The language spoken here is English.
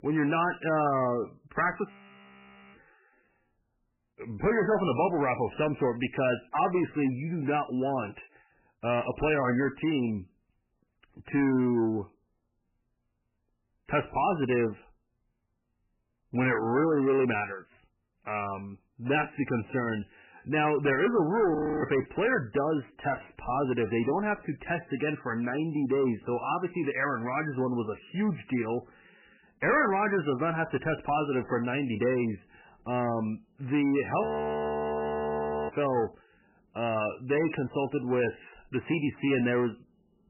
when you're not uh, practicing, put yourself in a bubble wrap of some sort because obviously you do not want uh, a player on your team to test positive when it really, really matters. Um, that's the concern. Now there is a rule if a player does test positive, they don't have to test again for ninety days. So obviously the Aaron Rodgers one was a huge deal. Aaron Rodgers does not have to test positive for ninety days. Um, the health NFL uh, they consulted with the CDC, and there was